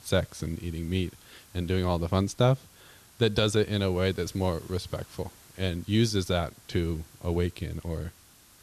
sex and eating meat and doing all the fun stuff that does it in a way that's more respectful and uses that to awaken or